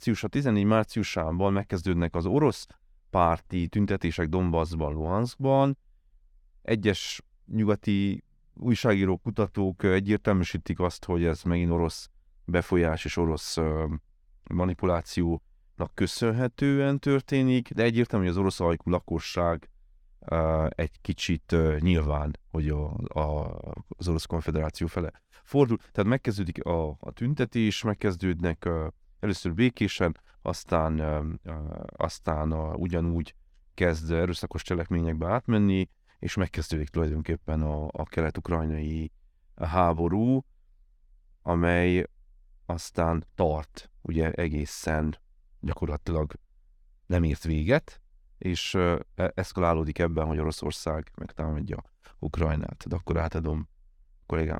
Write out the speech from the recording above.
a 14 márciusában megkezdődnek az orosz párti tüntetések Donbassban, Luhanskban. Egyes nyugati újságíró kutatók egyértelműsítik azt, hogy ez megint orosz befolyás és orosz manipulációnak köszönhetően történik, de egyértelmű, hogy az orosz ajkú lakosság Uh, egy kicsit uh, nyilván, hogy a, a, az orosz konfederáció fele fordul, tehát megkezdődik a, a tüntetés, megkezdődnek uh, először békésen, aztán uh, aztán uh, ugyanúgy kezd erőszakos cselekményekbe átmenni, és megkezdődik tulajdonképpen a, a kelet-ukrajnai háború, amely aztán tart, ugye egészen gyakorlatilag nem ért véget, és uh, eszkalálódik ebben, hogy Oroszország megtámadja Ukrajnát. De akkor átadom a